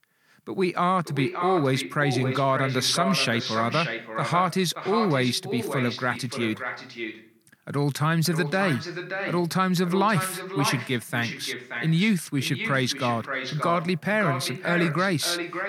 But we are to be always praising God under some shape or other. The heart is always to be full of gratitude. At all times of the day, at all times of life we should give thanks. In youth we should praise God for godly parents and early grace.